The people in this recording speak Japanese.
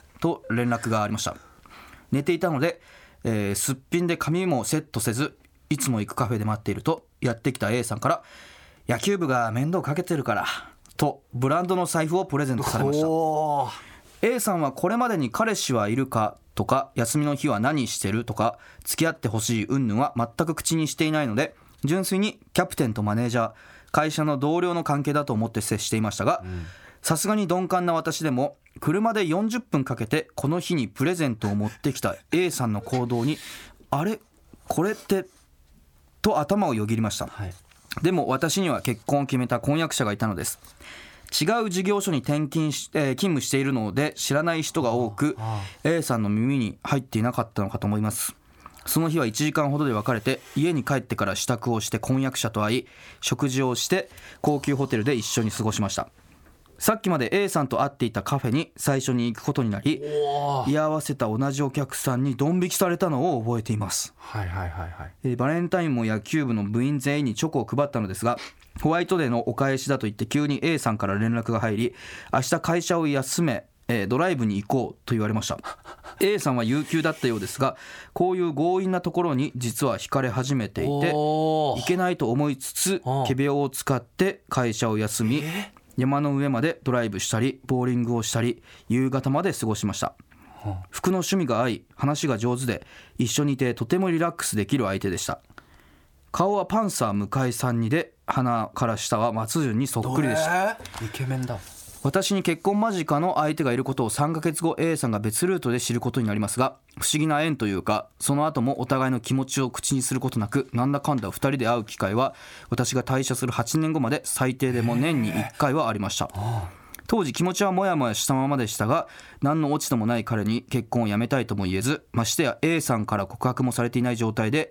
と連絡がありました寝ていたので、えー、すっぴんで髪もセットせずいつも行くカフェで待っているとやってきた A さんから「野球部が面倒かけてるから」とブランンドの財布をプレゼントされました A さんはこれまでに彼氏はいるかとか休みの日は何してるとか付き合ってほしいう々ぬは全く口にしていないので純粋にキャプテンとマネージャー会社の同僚の関係だと思って接していましたがさすがに鈍感な私でも車で40分かけてこの日にプレゼントを持ってきた A さんの行動に「あれこれって?」と頭をよぎりました、はい、でも私には結婚を決めた婚約者がいたのです違う事業所に転勤し勤務しているので知らない人が多く A さんの耳に入っていなかったのかと思いますその日は1時間ほどで別れて家に帰ってから支度をして婚約者と会い食事をして高級ホテルで一緒に過ごしましたさっきまで A さんと会っていたカフェに最初に行くことになり居合わせた同じお客さんにドン引きされたのを覚えていますバレンタインも野球部の部員全員にチョコを配ったのですがホワイトデーのお返しだと言って急に A さんから連絡が入り明日会社を休め、えー、ドライブに行こうと言われました A さんは有給だったようですがこういう強引なところに実は惹かれ始めていて行けないと思いつつ仮病を使って会社を休み山の上までドライブしたりボーリングをしたり夕方まで過ごしました服の趣味が合い話が上手で一緒にいてとてもリラックスできる相手でした顔はパンサー向井さんにで鼻から下は松潤にそっくりでしたど私に結婚間近の相手がいることを3ヶ月後 A さんが別ルートで知ることになりますが不思議な縁というかその後もお互いの気持ちを口にすることなくなんだかんだ2人で会う機会は私が退社する8年後まで最低でも年に1回はありました、えー、ああ当時気持ちはモヤモヤししたたままでしたが何の落ち度もない彼に結婚をやめたいとも言えずましてや A さんから告白もされていない状態で